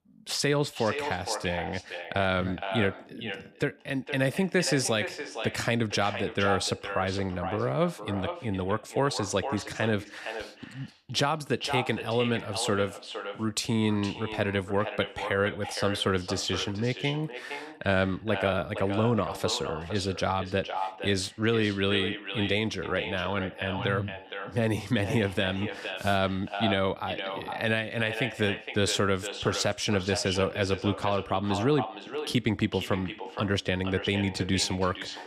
sales forecasting um right. you know there and and i think this is like the kind of job that there are a surprising number of in the in the workforce is like these kind of jobs that take an element of sort of routine repetitive work but pair it with some sort of decision making um like a like a loan officer is a job that is really really in danger right now and and mm-hmm. there are Many, many of them, um, you know, I, and I and I think that the sort of perception of this as a as a blue collar problem is really keeping people from understanding that they need to do some work